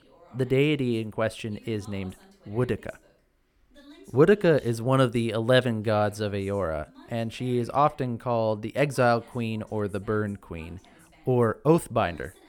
The deity in question is named Woodika. Woodika is one of the eleven gods of Eora, and she is often called the Exile Queen or the Burn Queen, or Oathbinder,